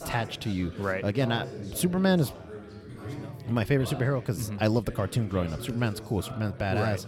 to you. Right. Again, I, Superman is my favorite superhero because mm-hmm. I love the cartoon growing up. Superman's cool. Superman's badass. Right.